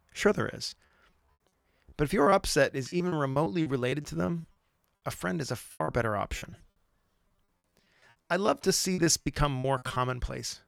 sure there is but if your upset is even remotely related to them a friend is a far better option i love to see this become more commonplace.